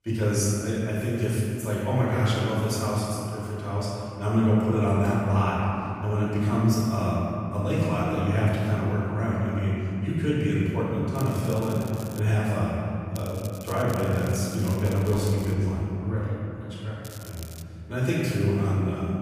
because I, I think if it's like, oh my gosh, I love this house, it's the perfect house, and I'm gonna go put it on that lot, and when it becomes a uh, a lake lot that you have to kind of work around. I mean, you could be importing a ton of fill and and have a a driveway that's you know got a real steep incline. Really, that's correct. Yeah, and I think too on uh,